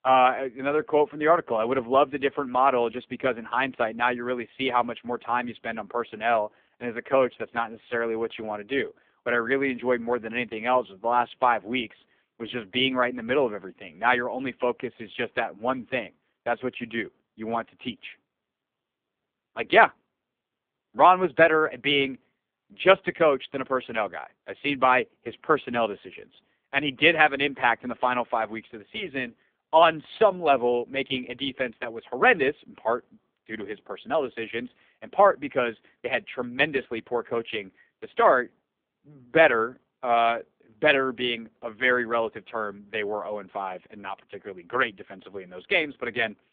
Uh, another quote from the article: I would have loved a different model, just because in hindsight now you really see how much more time you spend on personnel, and as a coach, that's not necessarily what you want to do what i really enjoyed more than anything else was the last five weeks was just being right in the middle of everything now your only focus is just that one thing that's what you do you want to teach like yeah ron was better at being just a coach than a personnel guy as seen by his personnel decisions and he did have an impact in the final five weeks of the season on some level making a defense that was horrendous in part due to his personnel decisions in part because they had tremendously poor coaching to start Better, uh, better being a very relative term. They were 0-5 and, and not particularly great defensively in those games. But again,